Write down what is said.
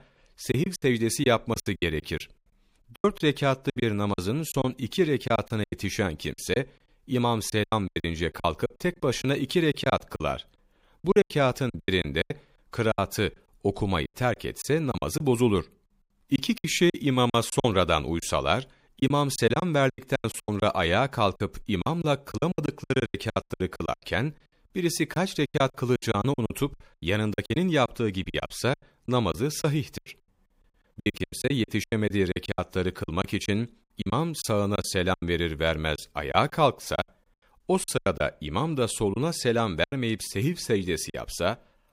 sehiv secdesi yapması gerekir. Dört rekatlı bir namazın son iki rekatına yetişen kimse, imam selam verince kalkıp tek başına iki rekat kılar. Bu rekatın birinde, kıraatı okumayı terk etse namazı bozulur. İki kişi imama sonradan uysalar, İmam selam verdikten sonra ayağa kalkıp imamla kılamadıkları rekatları kılarken birisi kaç rekat kılacağını unutup yanındakinin yaptığı gibi yapsa namazı sahihtir. Bir kimse yetişemediği rekatları kılmak için imam sağına selam verir vermez ayağa kalksa, o sırada imam da soluna selam vermeyip sehif secdesi yapsa,